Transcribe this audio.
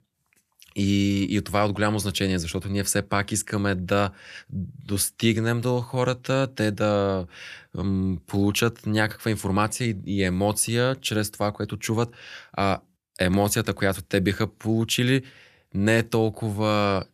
И, и това е от голямо значение, защото ние все пак искаме да достигнем до хората, те да м- получат някаква информация и, и емоция чрез това, което чуват, а емоцията, която те биха получили. Не толкова